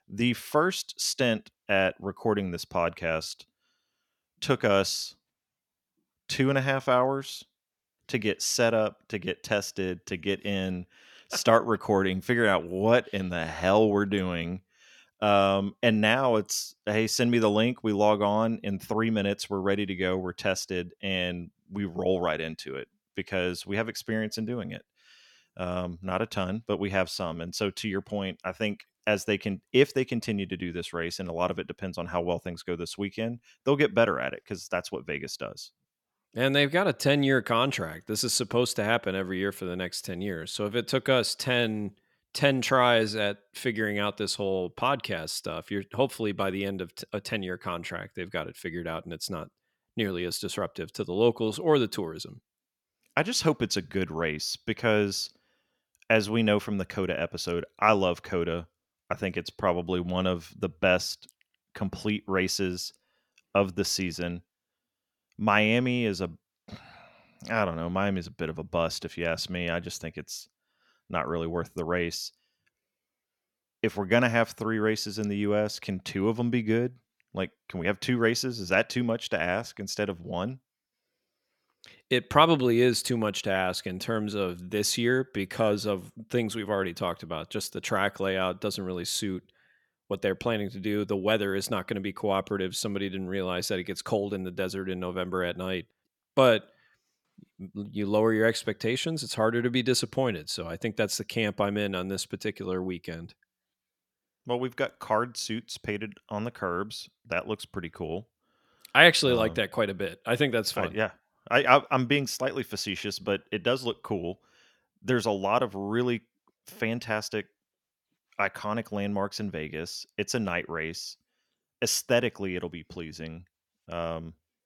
the first stint at recording this podcast took us two and a half hours to get set up to get tested to get in start recording figure out what in the hell we're doing um, and now it's hey send me the link we log on in three minutes we're ready to go we're tested and we roll right into it because we have experience in doing it um, not a ton but we have some and so to your point i think as they can if they continue to do this race and a lot of it depends on how well things go this weekend they'll get better at it because that's what vegas does and they've got a 10-year contract. This is supposed to happen every year for the next 10 years. So if it took us 10, 10 tries at figuring out this whole podcast stuff, you're hopefully by the end of a 10-year contract, they've got it figured out and it's not nearly as disruptive to the locals or the tourism. I just hope it's a good race, because, as we know from the COda episode, I love Coda. I think it's probably one of the best complete races of the season. Miami is a, I don't know. Miami is a bit of a bust if you ask me. I just think it's not really worth the race. If we're going to have three races in the U.S., can two of them be good? Like, can we have two races? Is that too much to ask instead of one? It probably is too much to ask in terms of this year because of things we've already talked about. Just the track layout doesn't really suit what they're planning to do the weather is not going to be cooperative somebody didn't realize that it gets cold in the desert in november at night but you lower your expectations it's harder to be disappointed so i think that's the camp i'm in on this particular weekend well we've got card suits painted on the curbs that looks pretty cool i actually um, like that quite a bit i think that's fun uh, yeah I, I i'm being slightly facetious but it does look cool there's a lot of really fantastic Iconic landmarks in Vegas. It's a night race. Aesthetically, it'll be pleasing. Um,